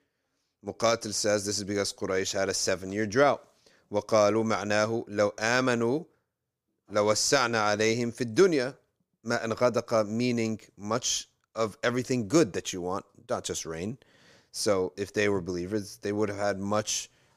مقاتل says this is because Quraysh had a seven year drought معناه لو آمنوا عليهم في الدنيا ما meaning much of everything good that you want not just rain so if they were believers they would have had much